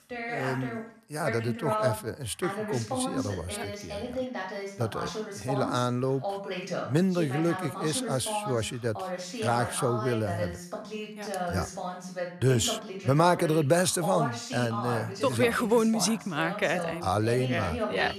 Um, ja, dat het toch even een stuk gecompliceerder was ja. dit keer. Ja. Dat de ja. hele aanloop minder gelukkig is... als zoals je dat graag zou willen hebben. Ja. ja. Dus... We maken er het beste van. En, uh, Toch muziek. weer gewoon muziek maken, uiteindelijk. Alleen ja, maar. Ja. Ja, ja.